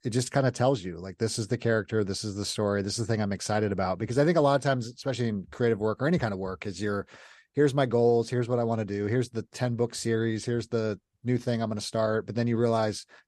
it just kind of tells you like, this is the character, this is the story, this is the thing I'm excited about. Because I think a lot of times, especially in creative work or any kind of work, is your, here's my goals, here's what I want to do, here's the 10 book series, here's the, new thing i'm going to start but then you realize